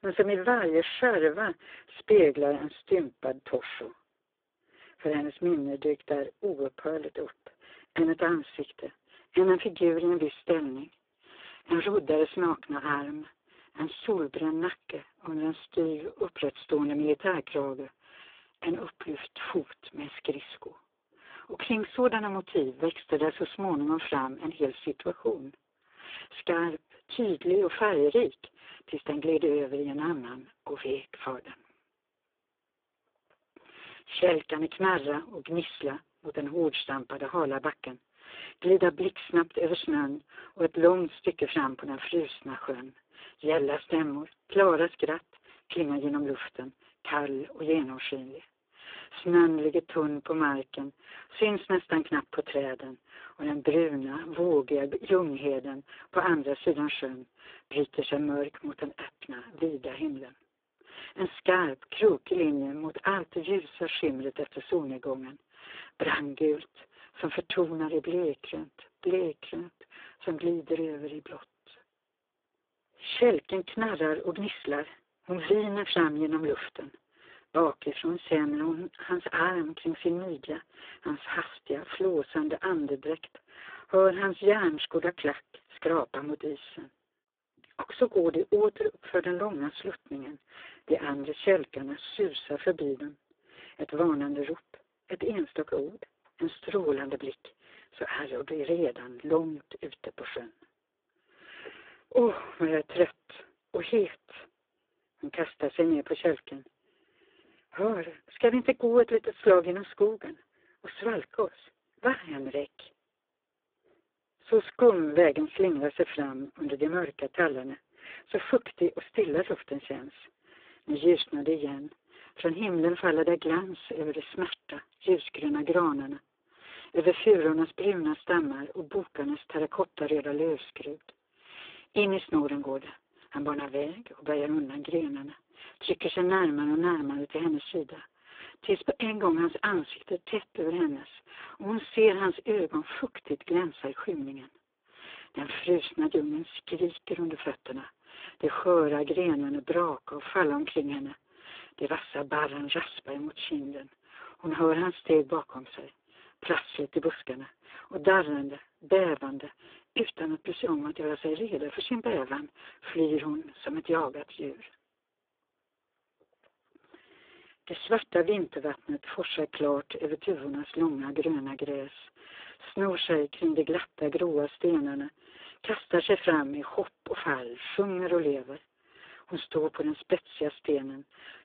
men som i varje skärva speglar en stympad torso. För hennes minne dyker oupphörligt upp, än ett ansikte, än en figur i en viss ställning, en ruddare snakna arm, en solbränd nacke under en styv upprättstående militärkrage, en upplyft fot med skrisko och kring sådana motiv växte där så småningom fram en hel situation. Skarp, tydlig och färgrik, tills den gled över i en annan och vek för den. Kälkarna knarra och gnissla mot den hårdstampade halabacken. backen, glida blixtsnabbt över snön och ett långt stycke fram på den frusna sjön. Gälla stämmor, klara skratt, klingar genom luften, kall och genomskinlig. Snön ligger tunn på marken, syns nästan knappt på träden, och den bruna, vågiga ljungheden på andra sidan sjön bryter sig mörk mot den öppna, vida himlen. En skarp, krokig linje mot allt det ljusa skimret efter solnedgången. Brandgult, som förtonar i blekrönt, blekrönt som glider över i blått. Kälken knarrar och gnisslar, hon viner fram genom luften. Bakifrån känner hon hans arm kring sin midja, hans hastiga, flåsande andedräkt, hör hans järnskodda klack skrapa mot isen. Och så går de åter upp för den långa sluttningen, de andra kälkarna susar förbi dem. Ett varnande rop, ett enstaka ord, en strålande blick, så är de redan långt ute på sjön. Åh, oh, vad jag är trött och het. Hon kastar sig ner på kälken, Hör, ska vi inte gå ett litet slag inom skogen och svalka oss? Va, Henrik? Så skum vägen slingrar sig fram under de mörka tallarna, så fuktig och stilla luften känns. Nu ljusnade igen. Från himlen faller där glans över de smärta, ljusgröna granarna, över furornas bruna stämmar och bokarnas terrakotta röda lövskrud. In i snoren går det. Han banar väg och böjer undan grenarna trycker sig närmare och närmare till hennes sida. Tills på en gång hans ansikte är tätt över hennes och hon ser hans ögon fuktigt glänsa i skymningen. Den frusna djungeln skriker under fötterna. De sköra grenarna brakar och faller omkring henne. De vassa barren raspar emot kinden. Hon hör hans steg bakom sig, prasslet i buskarna och darrande, bävande. Utan att bry om att göra sig reda för sin bävan flyr hon som ett jagat djur. Det svarta vintervattnet forsar klart över tuvornas långa gröna gräs, snor sig kring de glatta gråa stenarna, kastar sig fram i hopp och fall, sjunger och lever. Hon står på den spetsiga stenen,